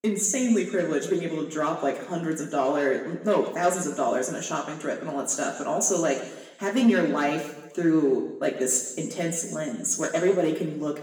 insanely privileged being able to drop like hundreds of dollars no thousands of dollars on a shopping trip and all that stuff but also like having your life through like this intense lens where everybody can look